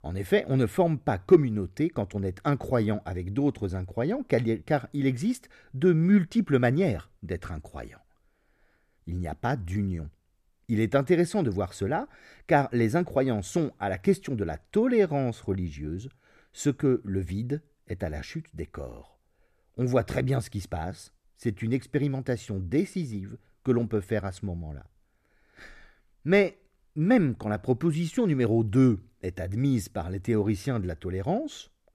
En effet, on ne forme pas communauté quand on est incroyant avec d'autres incroyants car il existe de multiples manières d'être incroyant. Il n'y a pas d'union. Il est intéressant de voir cela car les incroyants sont à la question de la tolérance religieuse ce que le vide est à la chute des corps. On voit très bien ce qui se passe, c'est une expérimentation décisive que l'on peut faire à ce moment-là. Mais même quand la proposition numéro 2 est admise par les théoriciens de la tolérance,